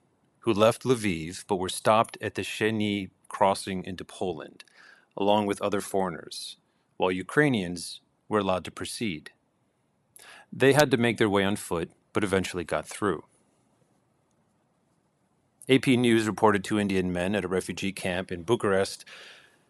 who left Lviv but were stopped at the Cheny crossing into Poland, along with other foreigners, while Ukrainians were allowed to proceed. They had to make their way on foot, but eventually got through ap news reported two indian men at a refugee camp in bucharest